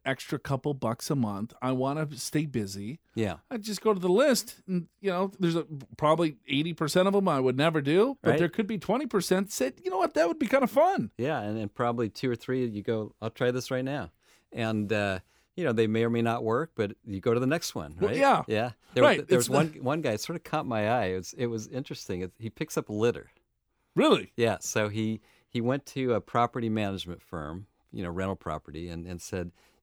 extra couple bucks a month. I want to stay busy. Yeah. I just go to the list and, you know, there's a, probably 80% of them I would never do, but right? there could be 20% said, you know what, that would be kind of fun. Yeah. And then probably two or three, you go, I'll try this right now. And, uh, you know, they may or may not work, but you go to the next one, right? Well, yeah. Yeah. There right. There's the... the... one one guy sort of caught my eye. It was, it was interesting. It, he picks up litter. Really? Yeah. So he, he went to a property management firm you know, rental property and, and said,